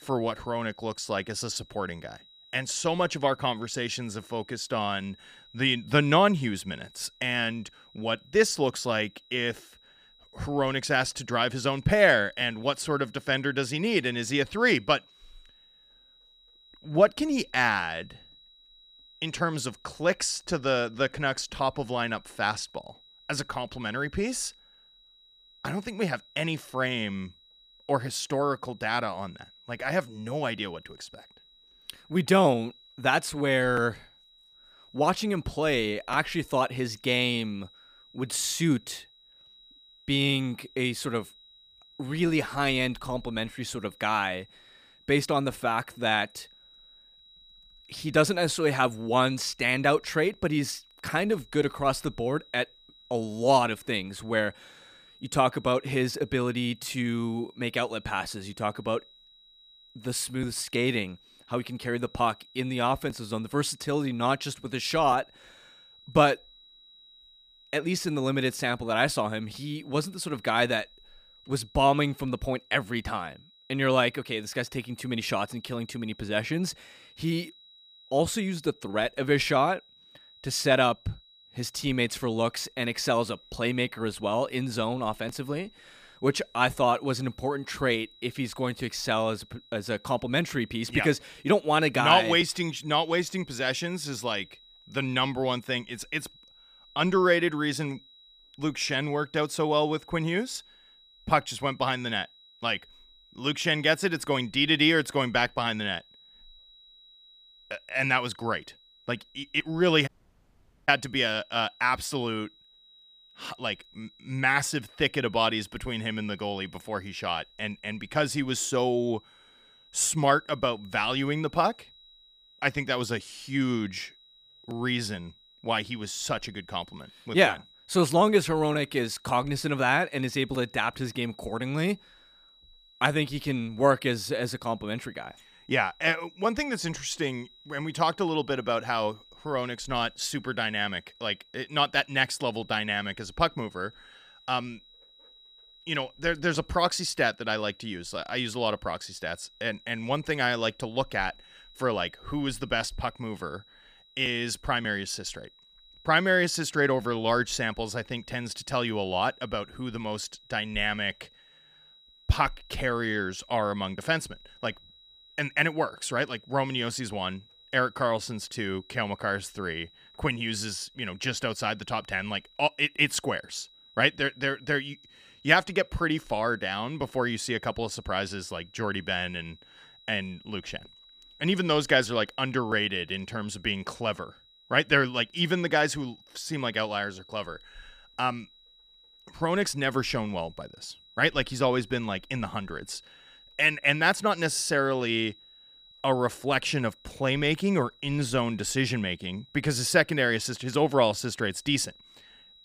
for what Heronic looks like as a supporting guy. And so much of our conversations have focused on the, the non Hughes minutes and what this looks like if. Hronix asked to drive his own pair, and what sort of defender does he need? And is he a three? But what can he add in terms of clicks to the the Canucks' top of lineup fastball as a complementary piece? I don't think we have any frame or historical data on that. Like, I have no idea what to expect. We don't. That's where watching him play. I actually, thought his game would suit being a sort of really high end complimentary sort of guy based on the fact that he doesn't necessarily have one standout trait, but he's kind of good across the board at a lot of things where you talk about his ability to make outlet passes. You talk about the smooth skating, how he can carry the puck in the offenses on the versatility, not just with a shot, but, at least in the limited sample that I saw him, he wasn't the sort of guy that was bombing from the point every time. And you're like, okay, this guy's taking too many shots and killing too many possessions. He also used the threat of his shot to set up his teammates for looks and excels as a playmaker as well in zone offensively, which I thought was an important trait if he's going to excel as as a complementary piece because yeah. you don't want a guy not wasting not wasting possessions is like the number one thing. It's it's. Underrated reason Luke Shen worked out so well with Quinn Hughes: puck just went behind the net. Like Luke Shen gets it, it's going d to d, or it's going back behind the net, and that was great. Like it really had to be a, a absolute, like massive thicket of bodies between him and the goalie before he shot. And and because he was so smart about valuing the puck, I think that was a huge reason. Why he was such a good compliment. With yeah. Quinn. So, as long as Heronic is cognizant of that and is able to adapt his game accordingly, I think he can work as as a complimentary guy. Yeah. And one thing that's interesting, and we talked a little bit about how Heronic's not super dynamic, like it, not that next level dynamic as a puck mover. Um, you know, there, there's a proxy stat that I like to use. I use a lot of proxy stats. and And one thing I like to look at for, like, who is the best puck mover. Is primary assist rate. Primary assist rate over large samples, I think, tends to tell you a lot about who the most dynamic puck carriers are among defensemen. Like, and, and it works, right? Like Roman Yossi's one, Eric Carlson's two, Keoma McCarr's three, Quinn Hughes is you know just outside the top ten. Like, all, it it squares, right? there there. You, you have to get pretty far down before you see a couple of surprises like Jordy Ben and and Luke Shen and even those guys are like underrated in terms of being clever right they're like even the guys who seem like outliers are clever um pronix never shown well by this right like he's always been like in the hundreds and and that's not necessarily a reflection of playmaking or in-zone decision making because his secondary assist his overall assist rate's decent